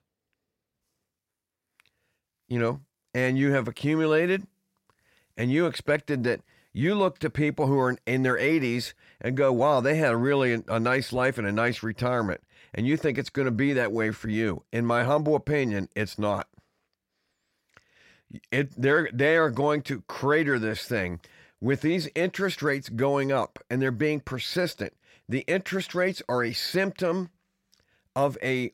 you know, and you have accumulated and you expected that you look to people who are in their 80s and go wow they had a really a nice life and a nice retirement and you think it's going to be that way for you in my humble opinion it's not it, they are going to crater this thing with these interest rates going up and they're being persistent the interest rates are a symptom of a